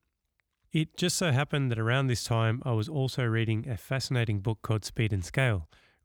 It just so happened that around this time I was also reading a fascinating book called Speed and Scale,